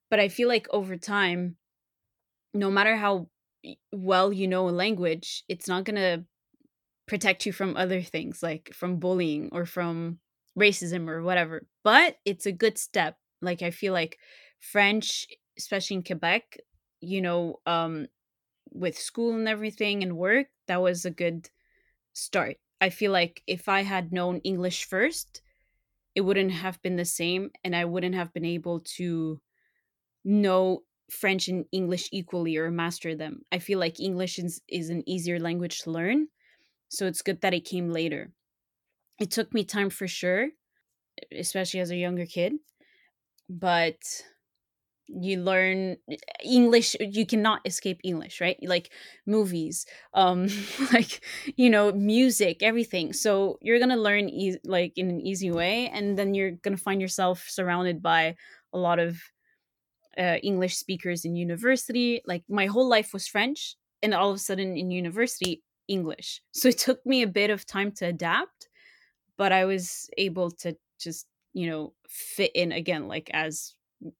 but i feel like over time no matter how well you know a language it's not going to protect you from other things like from bullying or from racism or whatever but it's a good step like i feel like french especially in quebec you know um with school and everything and work that was a good Start. I feel like if I had known English first, it wouldn't have been the same, and I wouldn't have been able to know French and English equally or master them. I feel like English is, is an easier language to learn, so it's good that it came later. It took me time for sure, especially as a younger kid, but you learn english you cannot escape english right like movies um like you know music everything so you're gonna learn e- like in an easy way and then you're gonna find yourself surrounded by a lot of uh, english speakers in university like my whole life was french and all of a sudden in university english so it took me a bit of time to adapt but i was able to just you know fit in again like as